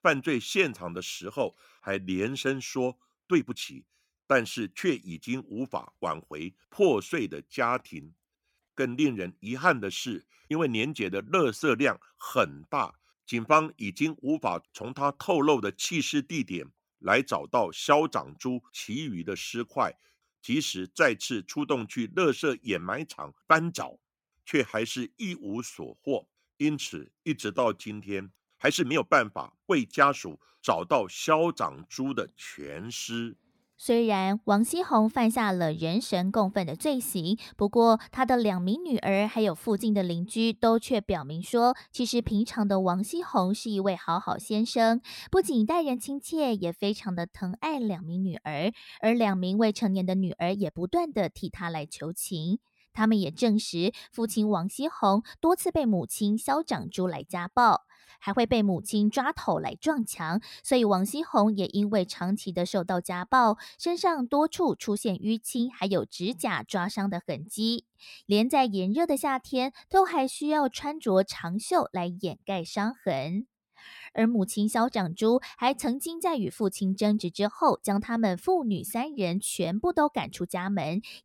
犯罪现场的时候，还连声说对不起，但是却已经无法挽回破碎的家庭。更令人遗憾的是，因为年姐的热色量很大，警方已经无法从他透露的弃尸地点来找到萧长珠其余的尸块。即使再次出动去勒色掩埋场翻找，却还是一无所获。因此，一直到今天，还是没有办法为家属找到萧长珠的全尸。虽然王西宏犯下了人神共愤的罪行，不过他的两名女儿还有附近的邻居都却表明说，其实平常的王西宏是一位好好先生，不仅待人亲切，也非常的疼爱两名女儿，而两名未成年的女儿也不断的替他来求情。他们也证实，父亲王锡宏多次被母亲肖长珠来家暴，还会被母亲抓头来撞墙。所以，王锡宏也因为长期的受到家暴，身上多处出现淤青，还有指甲抓伤的痕迹，连在炎热的夏天都还需要穿着长袖来掩盖伤痕。而母亲肖长珠还曾经在与父亲争执之后，将他们父女三人全部都赶出家门